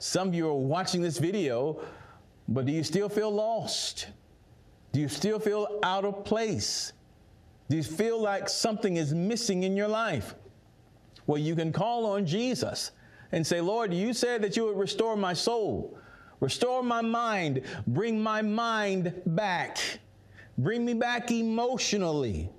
Some of you are watching this video, but do you still feel lost? Do you still feel out of place? Do you feel like something is missing in your life? Well, you can call on Jesus and say, Lord, you said that you would restore my soul. Restore my mind. Bring my mind back. Bring me back emotionally.